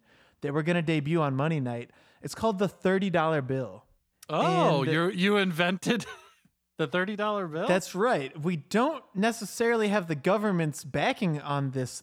that we're going to debut on Money Night. It's called the thirty dollar bill. Oh, you you invented. the $30 bill that's right we don't necessarily have the government's backing on this